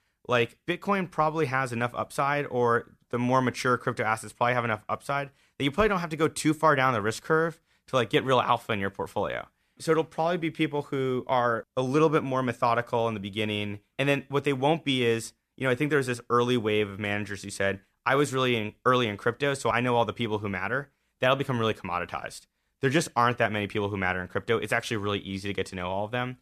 Like Bitcoin probably has enough upside, or the more mature crypto assets probably have enough upside that you probably don't have to go too far down the risk curve. To like get real alpha in your portfolio, so it'll probably be people who are a little bit more methodical in the beginning, and then what they won't be is, you know, I think there's this early wave of managers who said, "I was really in, early in crypto, so I know all the people who matter." That'll become really commoditized. There just aren't that many people who matter in crypto. It's actually really easy to get to know all of them.